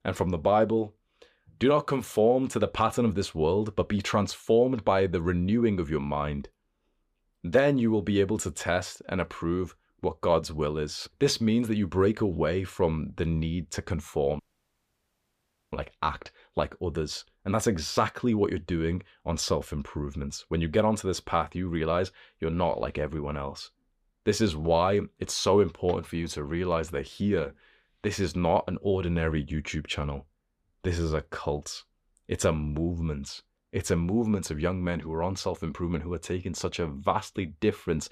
and from the bible do not conform to the pattern of this world, but be transformed by the renewing of your mind. Then you will be able to test and approve what God's will is. This means that you break away from the need to conform, like act like others. And that's exactly what you're doing on self improvements. When you get onto this path, you realize you're not like everyone else. This is why it's so important for you to realize that here, this is not an ordinary YouTube channel, this is a cult. It's a movement. It's a movement of young men who are on self improvement, who are taking such a vastly different